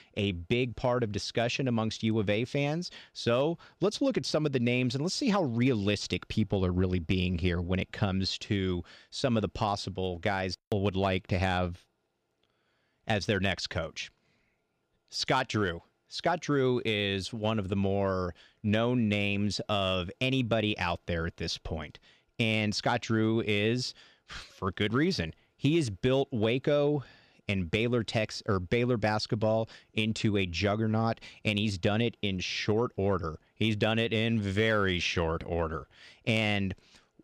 a big part of discussion amongst U of A fans. So let's look at some of the names and let's see how realistic people are really being here when it comes to some of the possible guys people would like to have as their next coach. Scott Drew. Scott Drew is one of the more known names of anybody out there at this point. And Scott Drew is for good reason. He has built Waco and Baylor Tech's, or Baylor basketball into a juggernaut and he's done it in short order. He's done it in very short order. And